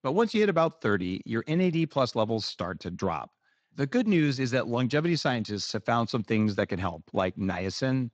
But once you hit about 30, your NAD-plus levels start to drop. The good news is that longevity scientists have found some things that can help, like niacin,